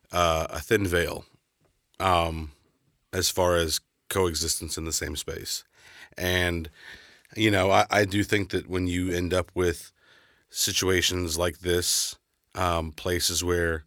uh, a thin veil, um, as far as coexistence in the same space. And you know, I, I do think that when you end up with Situations like this, um, places where